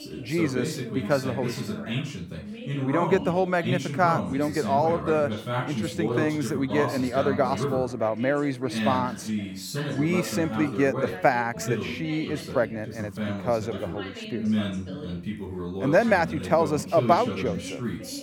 jesus because of the holy spirit we don't get the whole magnificat we don't get all of the interesting things that we get in the other gospels about mary's response we simply get the facts that she is pregnant and it's because of the holy spirit and then matthew tells us about joseph